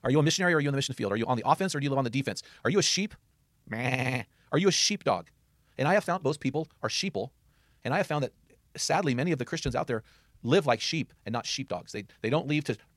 are you a missionary or are you in the mission field? Are you on the offense or do you live on the defense? Are you a sheep? Meh. are you a sheepdog? And I have found most people are sheeple, and I have found that sadly many of the Christians out there live like sheep and not sheepdogs. They they don't leave to